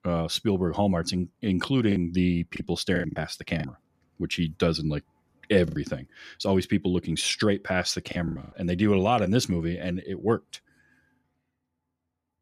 uh, Spielberg Hallmarks, in, including the people staring past the camera, which he doesn't like. Everything. It's always people looking straight past the camera, and they do it a lot in this movie, and it worked.